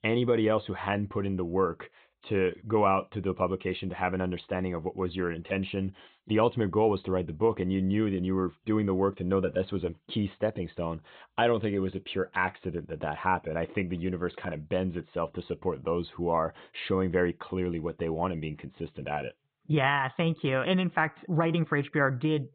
anybody else who hadn't put in the work. To go out to the publication to have an understanding of what was your intention. The ultimate goal was to write the book, and you knew that you were doing the work to know that this was a key stepping stone. I don't think it was a pure accident that that happened. I think the universe kind of bends itself to support those who are showing very clearly what they want and being consistent at it. Yeah, thank you. And in fact, writing for HBR did